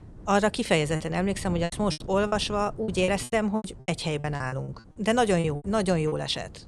Arra kifejezetten emlékszem, hogy azt most olvasva úgy éreztem, hogy egy helyben állunk. De nagyon jó, nagyon jó esett